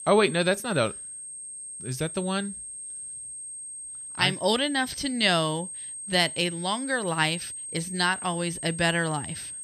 oh wait no that's not out is that the one I'm old enough to know that a longer life is not always a better life.